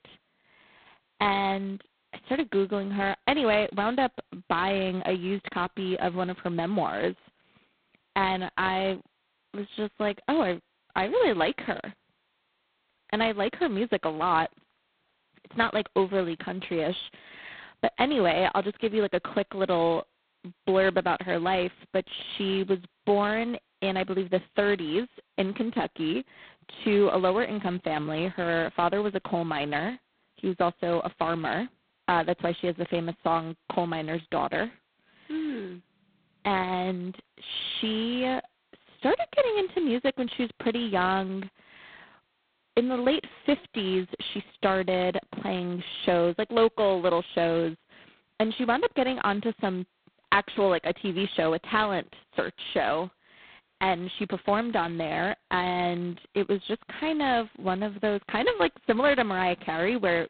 and I started googling her. Anyway, wound up buying a used copy of one of her memoirs and I was just like, "Oh, I I really like her. And I like her music a lot. It's not like overly countryish. But anyway, I'll just give you like a quick little blurb about her life. But she was born in, I believe, the 30s in Kentucky to a lower income family. Her father was a coal miner, he was also a farmer. Uh, that's why she has the famous song, Coal Miner's Daughter. Hmm. And she. Started getting into music when she was pretty young. In the late 50s, she started playing shows, like local little shows. And she wound up getting onto some actual, like a TV show, a talent search show. And she performed on there. And it was just kind of one of those, kind of like similar to Mariah Carey, where